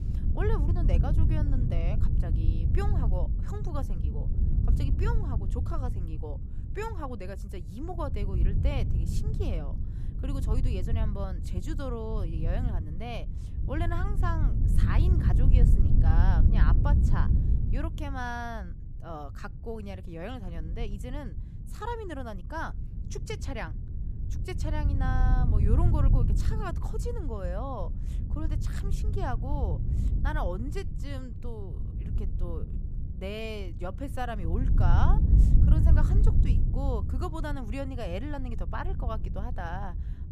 원래 우리는 내 가족이었는데, 갑자기 뿅! 하고 형부가 생기고, 갑자기 뿅하고 조카가 생기고 뿅하고 내가 진짜 이모가 되고 이럴 때 되게 신기해요 그리고 저희도 예전에 한번 제주도로 여행을 갔는데 원래는 항상 (4인) 가족이었으니까 그냥 아빠 차 요렇게만 갖고 그냥 이렇게 여행을 다녔는데 이제는 사람이 늘어나니까 축제 차량 축제 차량이나, 뭐, 요런 거를 꼭 이렇게 차가 커지는 거예요. 그런데 참 신기하고, 나는 언제쯤 또, 이렇게 또, 내 옆에 사람이 올까? 그런 생각 한 적도 있고, 그거보다는 우리 언니가 애를 낳는 게더 빠를 것 같기도